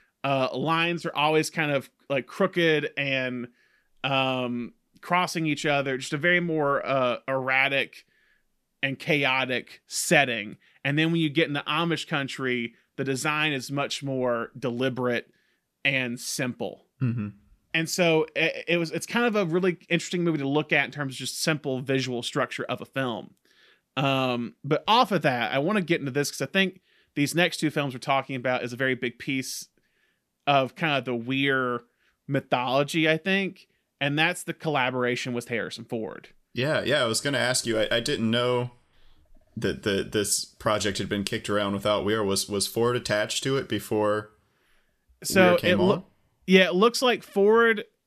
uh, lines are always kind of like crooked and um, crossing each other just a very more uh, erratic and chaotic setting and then when you get in the amish country the design is much more deliberate and simple mm-hmm. and so it, it was it's kind of a really interesting movie to look at in terms of just simple visual structure of a film um, but off of that i want to get into this because i think these next two films we're talking about is a very big piece of kind of the weir mythology i think and that's the collaboration with harrison ford yeah yeah i was going to ask you i, I didn't know that the, this project had been kicked around without weir was was ford attached to it before so weir came it lo- on? yeah it looks like ford